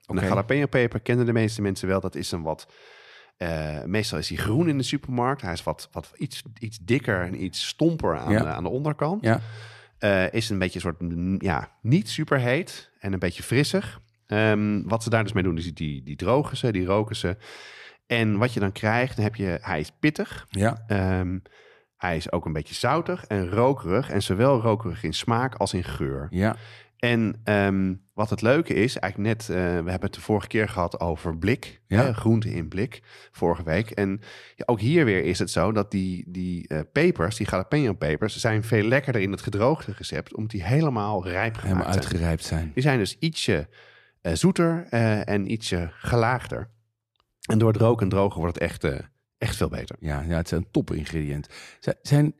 Okay. Een de jalapeno peper kennen de meeste mensen wel. Dat is een wat uh, meestal is hij groen in de supermarkt. Hij is wat wat iets, iets dikker en iets stomper aan, ja. uh, aan de onderkant. Ja. Uh, is een beetje een soort ja, niet superheet en een beetje frissig. Um, wat ze daar dus mee doen, is die, die drogen ze, die roken ze. En wat je dan krijgt, dan heb je... Hij is pittig. Ja. Um, hij is ook een beetje zoutig en rokerig. En zowel rokerig in smaak als in geur. Ja. En um, wat het leuke is, eigenlijk net... Uh, we hebben het de vorige keer gehad over blik. Ja. Hè, groente in blik, vorige week. En ja, ook hier weer is het zo dat die, die uh, pepers, die jalapeno pepers... zijn veel lekkerder in het gedroogde recept... omdat die helemaal rijp gemaakt zijn. Helemaal uitgerijpt zijn. zijn. Die zijn dus ietsje... Zoeter uh, en ietsje uh, gelaagder. En door het roken en drogen wordt het echt, uh, echt veel beter. Ja, ja het is een toppingrediënt. ingrediënt Z- Zijn